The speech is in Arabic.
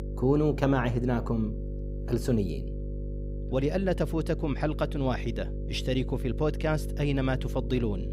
كونوا كما عهدناكم السنيين ولئلا تفوتكم حلقة واحدة اشتركوا في البودكاست أينما تفضلون